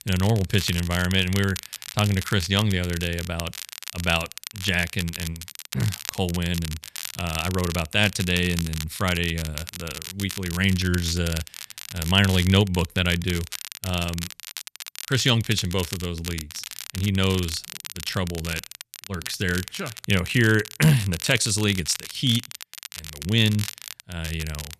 in a normal pitching environment and we were talking to chris young the other day about about jack and, and cole win and uh, i wrote about that today and then friday uh, the weekly rangers uh, uh, minor league notebook that i do um, chris young pitched in both of those leagues and he knows the trouble that Lurks there, sure. you know. Here in the Texas League, it's the heat and the wind. Uh, you know,